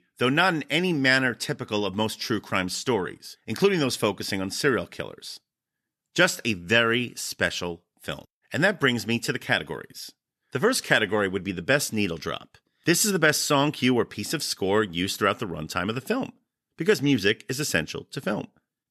though not in any manner typical of most true crime stories, including those focusing on serial killers. Just a very special film. And that brings me to the categories. The first category would be the best needle drop. This is the best song cue or piece of score used throughout the runtime of the film. Because music is essential to film.